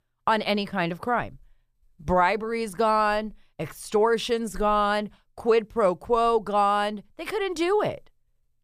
on any kind of crime bribery's gone extortion's gone. Quid pro quo gone. They couldn't do it.